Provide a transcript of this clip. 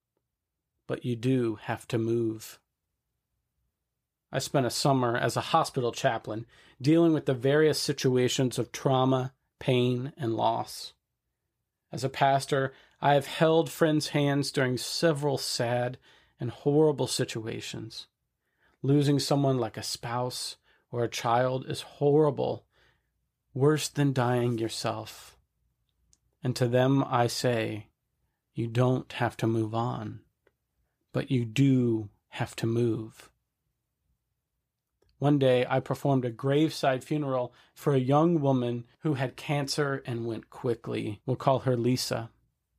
but you do have to move. I spent a summer as a hospital chaplain dealing with the various situations of trauma, pain, and loss. As a pastor, I have held friends' hands during several sad and horrible situations. Losing someone like a spouse or a child is horrible, worse than dying yourself. And to them, I say, You don't have to move on, but you do have to move. One day, I performed a graveside funeral for a young woman who had cancer and went quickly. We'll call her Lisa.